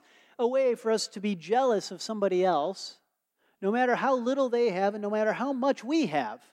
a way for us to be jealous of somebody else, no matter how little they have and no matter how much we have.